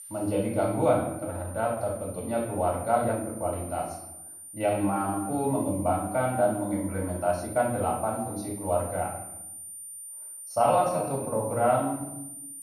menjadi gangguan terhadap terbentuknya keluarga yang berkualitas, yang mampu mengembangkan dan mengimplementasikan delapan fungsi keluarga. Salah satu program